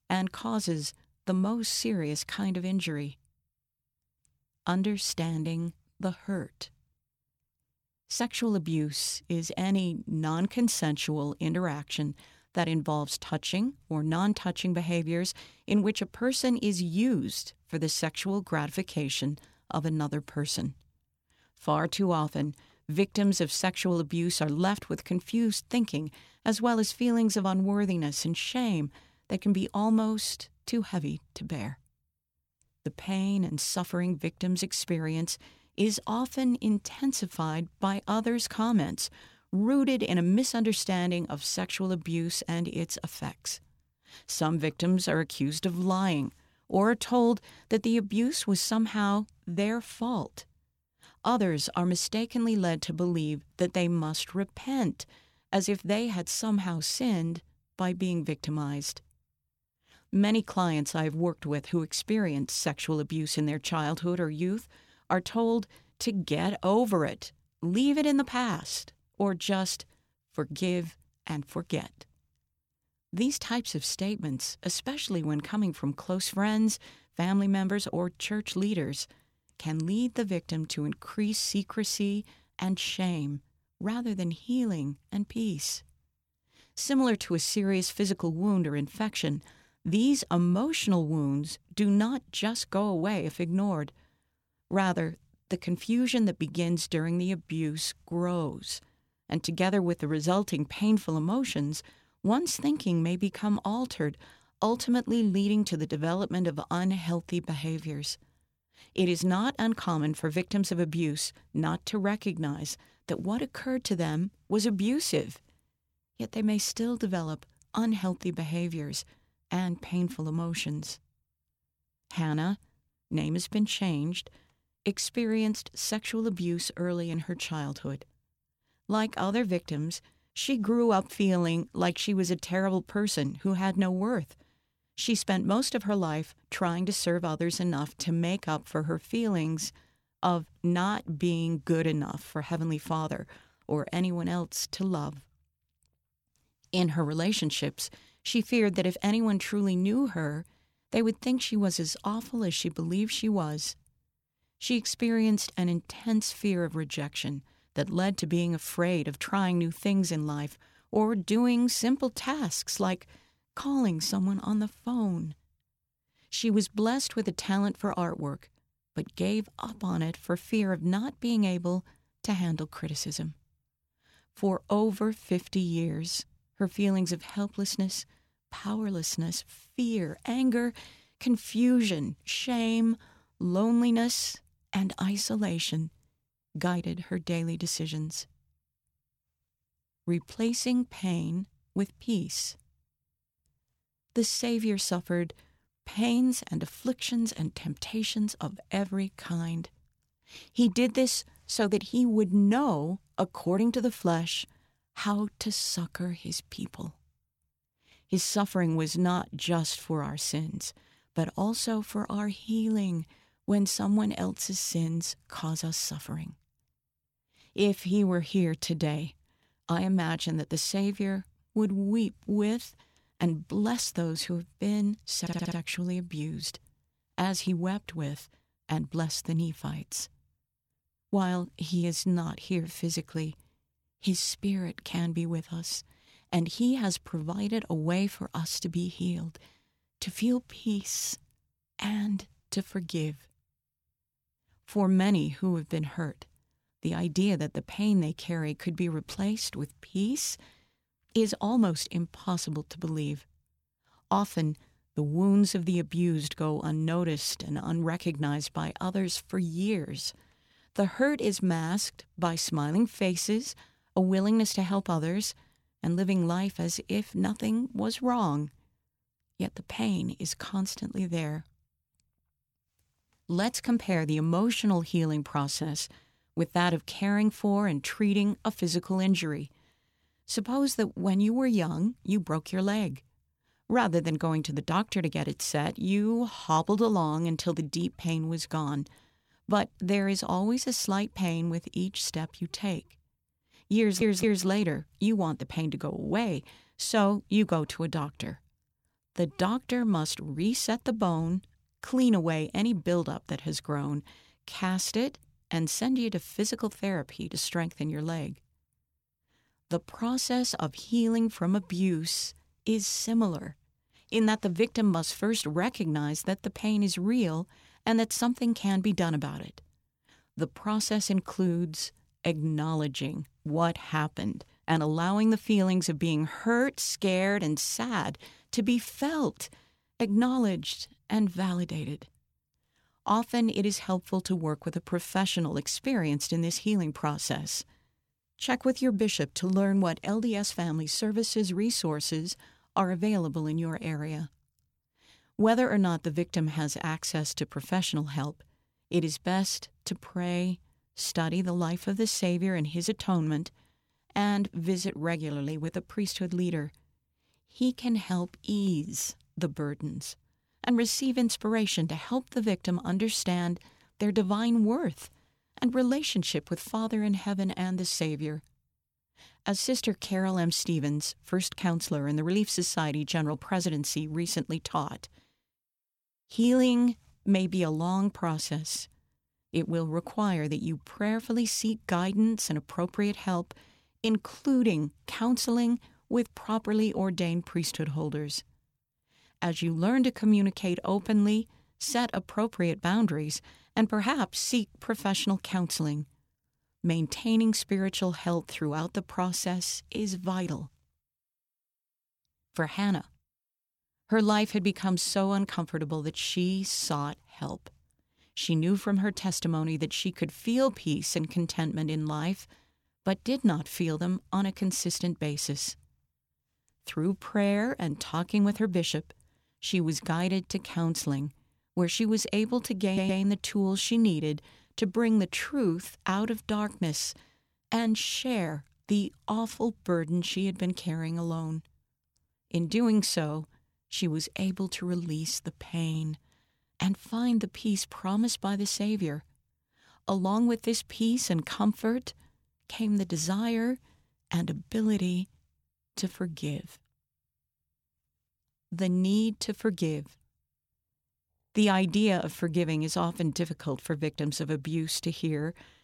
and causes the most serious kind of injury Understanding the hurt. Sexual abuse is any non-consensual interaction that involves touching or non-touching behaviors in which a person is used for the sexual gratification of another person. Far too often, victims of sexual abuse are left with confused thinking as well as feelings of unworthiness and shame that can be almost too heavy to bear. The pain and suffering victims experience is often intensified by others' comments rooted in a misunderstanding of sexual abuse and its effects. Some victims are accused of lying or are told that the abuse was somehow their fault. Others are mistakenly led to believe that they must repent as if they had somehow sinned by being victimized. Many clients I have worked with who experienced sexual abuse in their childhood or youth are told to get over it, leave it in the past, or just forgive and forget. These types of statements, especially when coming from close friends, family members, or church leaders, can lead the victim to increased secrecy and shame rather than healing and peace. Similar to a serious physical wound or infection, these emotional wounds do not just go away if ignored. Rather, the confusion that begins during the abuse grows, and together with the resulting painful emotions, one's thinking may become altered, ultimately leading to the development of unhealthy behaviors. It is not uncommon for victims of abuse not to recognize that what occurred to them was abusive, yet they may still develop unhealthy behaviors. And painful emotions. Hannah, name has been changed, experienced sexual abuse early in her childhood. Like other victims, she grew up feeling like she was a terrible person who had no worth. She spent most of her life trying to serve others enough to make up for her feelings of not being good enough for Heavenly Father or anyone else to love. In her relationships, she feared that if anyone truly knew her, they would think she was as awful as she believed she was. She experienced an intense fear of rejection that led to being afraid of trying new things in life or doing simple tasks like calling someone on the phone. She was blessed with a talent for artwork, but gave up on it for fear of not being able to handle criticism. For over fifty years, her feelings of helplessness, powerlessness, fear, anger, confusion, shame, loneliness, and isolation guided her daily decisions. Replacing pain with peace. The Savior suffered pains and afflictions and temptations of every kind. He did this so that he would know, according to the flesh, how to succor his people. His suffering was not just for our sins, but also for our healing when someone else's sins cause us suffering. If he were here today, I imagine that the Savior would weep with and bless those who have been sexually abused, as he wept with and blessed the Nephites. While he is not here physically, his Spirit can be with us, and He has provided a way for us to be healed, to feel peace, and to forgive. For many who have been hurt, the idea that the pain they carry could be replaced with peace is almost impossible to believe. Often the wounds of the abused go unnoticed and unrecognized by others for years. The hurt is masked by smiling faces, a willingness to help others, and living life as if nothing was wrong, yet the pain is constantly there. Let's compare the emotional healing process with that of caring for and treating a physical injury. Suppose that when you were young, you broke your leg. Rather than going to the doctor to get it set, you hobbled along until the deep pain was gone, but there is always a slight pain with each step you take. Years later, you want the pain to go away, so you go to a doctor. The doctor must reset the bone, clean away any buildup that has grown, cast it, and send you to physical therapy to strengthen your leg. The process of healing from abuse is similar in that the victim must first recognize that the pain is real and that something can be done about it. The process includes Acknowledging what happened and allowing the feelings of being hurt, scared, and sad to be felt, acknowledged, and validated. Often it is helpful to work with a professional experienced in this healing process. Check with your bishop to learn what LDS Family Services resources are available in your area. Whether or not the victim has access to professional help, it is best to pray. Study the life of the Savior and His Atonement, and visit regularly with a priesthood leader. He can help ease the burdens and receive inspiration to help the victim understand their divine worth and relationship with Father in Heaven and the Savior. As Sister Carol M. Stevens, First Counselor in the Relief Society General Presidency, recently taught, healing may be a long process. It will require that you prayerfully seek guidance and appropriate help, including counseling with properly ordained priesthood holders. As you learn to communicate openly, set appropriate boundaries, and perhaps seek professional counseling, maintaining spiritual health throughout the process is vital. For Hannah, her life had become so uncomfortable that she sought help. She knew from her testimony that she could feel peace and contentment in life, but did not feel them on a consistent basis. Through prayer and talking with her bishop, she was guided to counseling, where she was able to gain the tools she needed to bring the truth out of darkness and share the awful burden she had been carrying alone. In doing so, she was able to release the pain and find the peace promised by the savior along with this peace and comfort came the desire and ability to forgive the need to forgive the idea of forgiving is often difficult for victims of abuse to hear